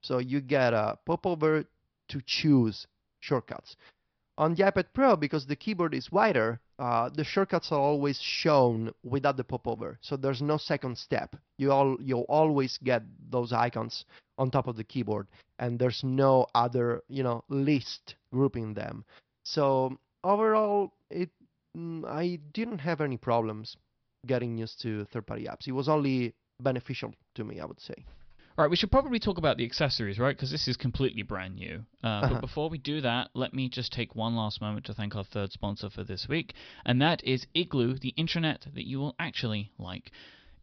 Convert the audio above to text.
so you get a popover to choose shortcuts on the iPad Pro because the keyboard is wider, uh, the shortcuts are always shown without the popover. So there's no second step. You all you'll always get those icons on top of the keyboard, and there's no other you know list grouping them. So overall, it I didn't have any problems getting used to third-party apps. It was only. Beneficial to me, I would say. All right, we should probably talk about the accessories, right? Because this is completely brand new. Uh, uh-huh. But before we do that, let me just take one last moment to thank our third sponsor for this week, and that is Igloo, the intranet that you will actually like.